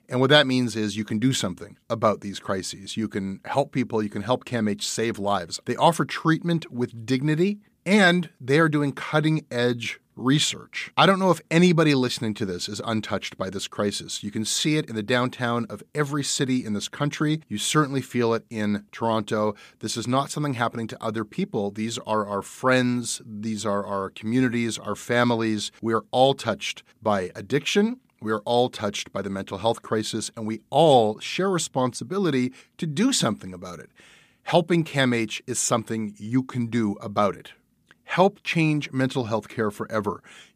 And what that means is you can do something about these crises. You can help people, you can help CAMH save lives. They offer treatment with dignity. And they are doing cutting edge research. I don't know if anybody listening to this is untouched by this crisis. You can see it in the downtown of every city in this country. You certainly feel it in Toronto. This is not something happening to other people. These are our friends, these are our communities, our families. We are all touched by addiction. We are all touched by the mental health crisis, and we all share responsibility to do something about it. Helping CAMH is something you can do about it. Help change mental health care forever.